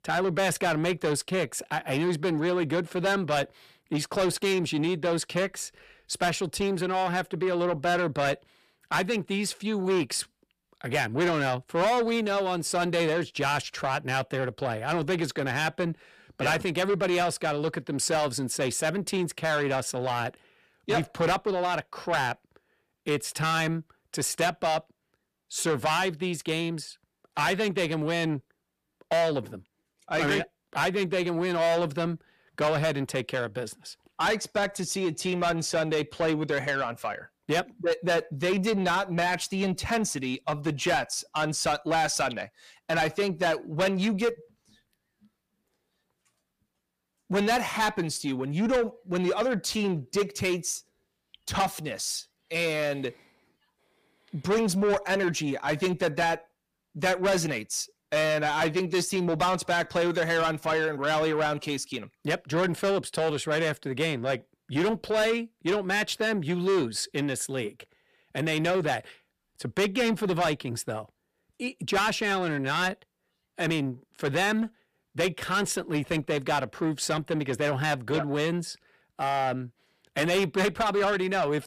Tyler Bass got to make those kicks. I, I know he's been really good for them, but these close games, you need those kicks. Special teams and all have to be a little better, but. I think these few weeks, again, we don't know. For all we know, on Sunday, there's Josh trotting out there to play. I don't think it's going to happen, but yeah. I think everybody else got to look at themselves and say 17's carried us a lot. Yep. We've put up with a lot of crap. It's time to step up, survive these games. I think they can win all of them. I, I agree. Mean, I think they can win all of them. Go ahead and take care of business. I expect to see a team on Sunday play with their hair on fire. Yep, that, that they did not match the intensity of the Jets on su- last Sunday, and I think that when you get when that happens to you, when you don't, when the other team dictates toughness and brings more energy, I think that that that resonates, and I think this team will bounce back, play with their hair on fire, and rally around Case Keenum. Yep, Jordan Phillips told us right after the game, like. You don't play, you don't match them, you lose in this league, and they know that. It's a big game for the Vikings, though. Josh Allen or not, I mean, for them, they constantly think they've got to prove something because they don't have good yeah. wins, um, and they they probably already know if